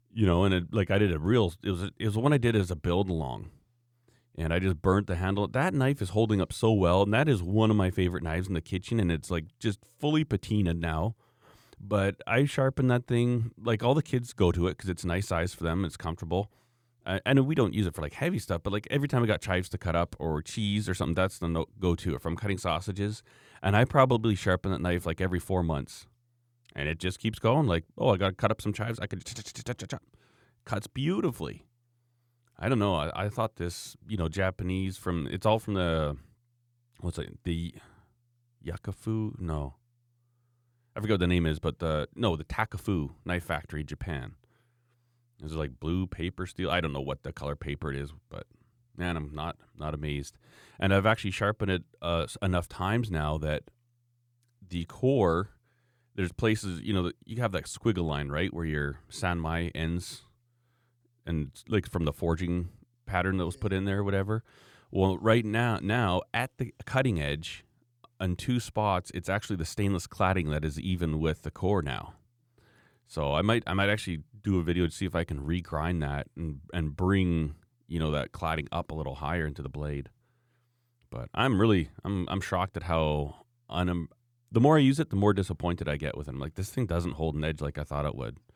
you know, and, it, like, I did a real, it was the it was one I did as a build-along. And I just burnt the handle. That knife is holding up so well, and that is one of my favorite knives in the kitchen, and it's, like, just fully patinaed now. But I sharpen that thing like all the kids go to it because it's a nice size for them. It's comfortable, and we don't use it for like heavy stuff. But like every time I got chives to cut up or cheese or something, that's the go-to. If I'm cutting sausages, and I probably sharpen that knife like every four months, and it just keeps going. Like oh, I got to cut up some chives. I could cuts beautifully. I don't know. I thought this, you know, Japanese from it's all from the what's it the Yakafu? No. I forget what the name is, but uh, no the Takafu Knife Factory Japan. This is it like blue paper steel. I don't know what the color paper it is, but man, I'm not not amazed. And I've actually sharpened it uh, enough times now that the core. There's places you know you have that squiggle line right where your sanmai ends, and like from the forging pattern that was put in there, or whatever. Well, right now, now at the cutting edge. In two spots it's actually the stainless cladding that is even with the core now so i might i might actually do a video to see if i can regrind that and, and bring you know that cladding up a little higher into the blade but i'm really i'm, I'm shocked at how un- the more i use it the more disappointed i get with it I'm like this thing doesn't hold an edge like i thought it would